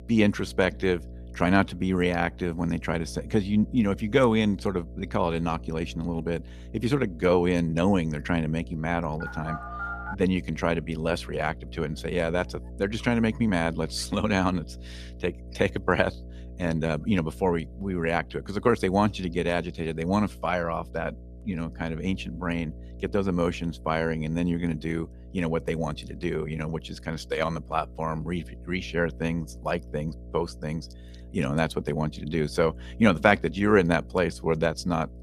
be introspective, try not to be reactive when they try to say because you you know, if you go in sort of they call it inoculation a little bit, if you sort of go in knowing they're trying to make you mad all the time. Then you can try to be less reactive to it and say, "Yeah, that's a. They're just trying to make me mad. Let's slow down. Let's take take a breath. And uh, you know, before we we react to it, because of course they want you to get agitated. They want to fire off that you know kind of ancient brain, get those emotions firing, and then you're going to do. You know what they want you to do. You know, which is kind of stay on the platform, re- re-share things, like things, post things. You know, and that's what they want you to do. So, you know, the fact that you're in that place where that's not,